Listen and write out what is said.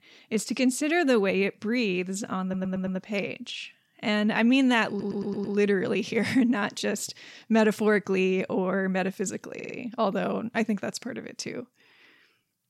is to consider the way it breathes on the page. And I mean that literally here, not just metaphorically or metaphysically, although I think that's part of it too.